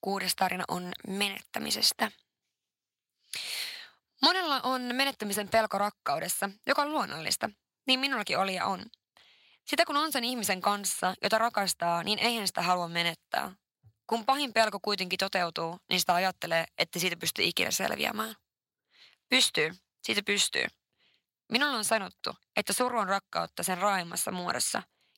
kuudes tarina on menettämisestä. Monella on menettämisen pelko rakkaudessa, joka on luonnollista. Niin minullakin oli ja on. Sitä kun on sen ihmisen kanssa, jota rakastaa, niin eihän sitä halua menettää. Kun pahin pelko kuitenkin toteutuu, niin sitä ajattelee, että siitä pystyy ikinä selviämään. Pystyy, siitä pystyy. Minulle on sanottu, että suru on rakkautta sen raaimmassa muodossa,